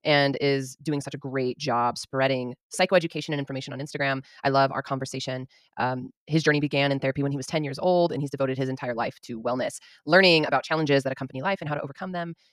and is doing such a great job spreading psychoeducation and information on Instagram. I love our conversation. Um, his journey began in therapy when he was 10 years old, and he's devoted his entire life to wellness, learning about challenges that accompany life and how to overcome them.